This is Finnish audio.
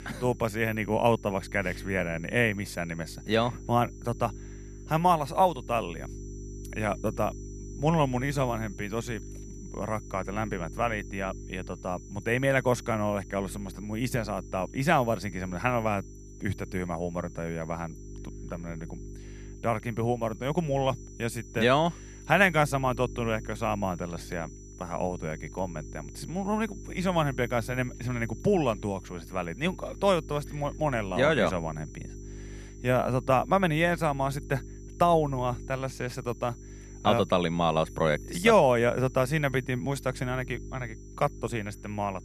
Tuupa siihen niinku auttavaksi kädeksi viereen, niin ei missään nimessä. Joo. Vaan tota, hän maalasi autotallia. Ja tota, mun on mun isovanhempiin tosi rakkaat ja lämpimät välit, ja, ja tota, mutta ei meillä koskaan ole ehkä ollut semmoista, että mun isä saattaa, isä on varsinkin semmoinen, hän on vähän yhtä tyhmä huumorintaju ja vähän tämmöinen niinku darkimpi huumorintaju, joku mulla. Ja sitten joo. hänen kanssa mä oon tottunut ehkä saamaan tällaisia vähän outojakin kommentteja, mutta siis mun on niinku isovanhempien kanssa semmoinen niinku pullan tuoksuiset välit, niin toivottavasti monella on isovanhempiinsa. Ja tota, mä menin saamaan sitten taunoa tällaisessa tota, Autotallin maalausprojektissa. Joo, ja tuota, siinä piti muistaakseni ainakin, ainakin katto siinä sitten